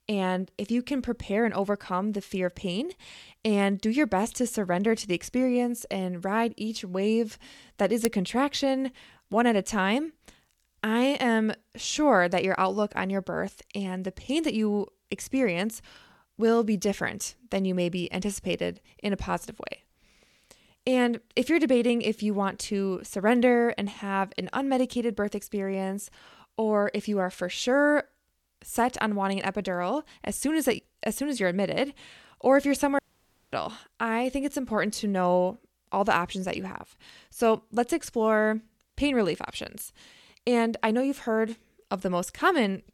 And if you can prepare and overcome the fear of pain and do your best to surrender to the experience and ride each wave that is a contraction one at a time, I am sure that your outlook on your birth and the pain that you experience will be different than you may be anticipated in a positive way. And if you're debating if you want to surrender and have an unmedicated birth experience, or if you are for sure set on wanting an epidural as soon as it, as soon as you're admitted, or if you're somewhere middle, I think it's important to know all the options that you have. So let's explore pain relief options. And I know you've heard of the most common